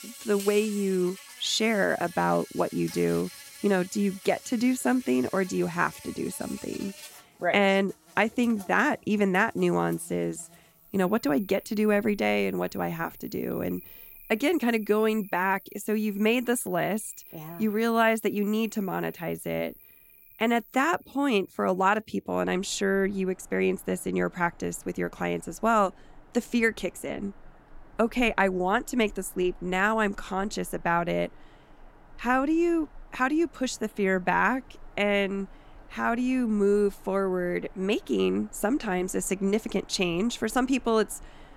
the way you share about what you do you know, do you get to do something or do you have to do something? Right. And I think that even that nuance is, you know, what do I get to do every day and what do I have to do? And again, kind of going back, so you've made this list, yeah. you realize that you need to monetize it. And at that point, for a lot of people, and I'm sure you experience this in your practice with your clients as well, the fear kicks in. Okay, I want to make the sleep. Now I'm conscious about it. How do you? How do you push the fear back? And how do you move forward making sometimes a significant change? For some people, it's,